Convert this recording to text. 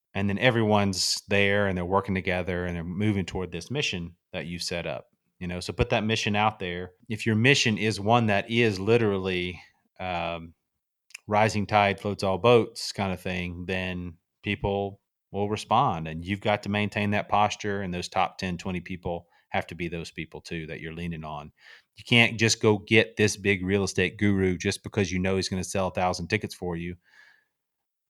and then everyone's there and they're working together and they're moving toward this mission that you set up, you know? So put that mission out there. If your mission is one that is literally um, rising tide floats all boats kind of thing, then people will respond and you've got to maintain that posture and those top 10 20 people have to be those people too that you're leaning on you can't just go get this big real estate guru just because you know he's going to sell a thousand tickets for you